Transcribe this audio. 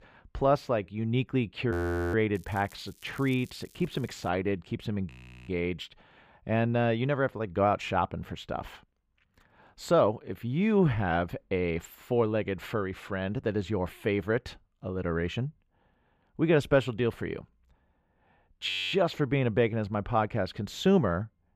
plus like uniquely curated packs of treats. It keeps them excited, keeps them engaged and uh, you never have to like go out shopping for stuff so if you have a four-legged furry friend that is your favorite alliteration we got a special deal for you just for being a bacon as my podcast consumer